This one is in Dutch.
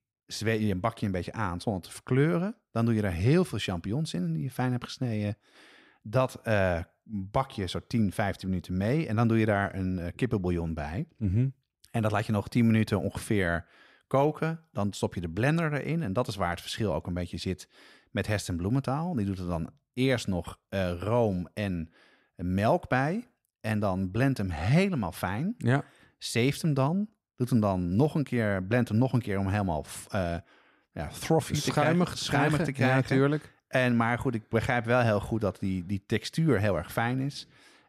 Je bak je een beetje aan zonder te verkleuren. Dan doe je er heel veel champignons in die je fijn hebt gesneden. Dat uh, bak je zo 10, 15 minuten mee. En dan doe je daar een uh, kippenbouillon bij. Mm-hmm. En dat laat je nog 10 minuten ongeveer koken. Dan stop je de blender erin. En dat is waar het verschil ook een beetje zit met Hest en Bloementaal. Die doet er dan eerst nog uh, room en melk bij. En dan blendt hem helemaal fijn. Zeef ja. hem dan. Doe het dan nog een keer, blend hem nog een keer... om helemaal uh, ja, schuimig te krijgen. Schuimig, schuimig te krijgen. Ja, en, maar goed, ik begrijp wel heel goed dat die, die textuur heel erg fijn is.